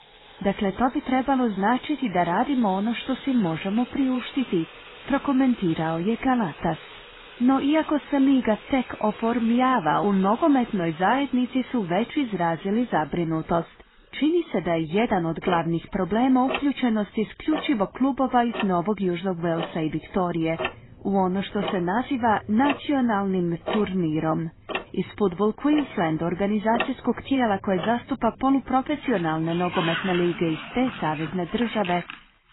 Dakle, to bi trebalo značiti da radimo ono što si možemo priuštiti, prokomentirao je Galatas. No, iako se Liga tek oformljava, u nogometnoj zajednici su već izrazili zabrinutost. Čini se da je jedan od glavnih problema uključenost isključivo klubova iz Novog Južnog Belsa i Viktorije, u ono što se naziva nacionalnim turnirom iz Football Queensland, organizacijskog tijela koje zastupa poluprofesionalne nogometne lige iz te savezne države,